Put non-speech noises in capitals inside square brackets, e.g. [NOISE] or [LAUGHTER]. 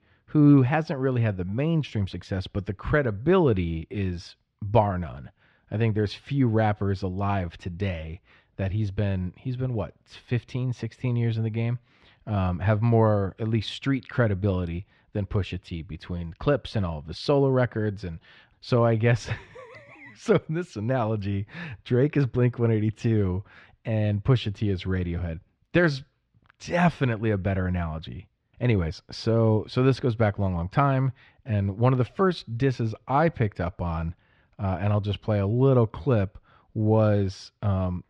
who hasn't really had the mainstream success, but the credibility is bar none. I think there's few rappers alive today that he's been he's been what 15, 16 years in the game um, have more at least street credibility than Pusha T between clips and all of his solo records, and so I guess [LAUGHS] so. In this analogy, Drake is Blink 182, and Pusha T is Radiohead there's definitely a better analogy anyways so so this goes back a long long time and one of the first disses i picked up on uh, and i'll just play a little clip was um,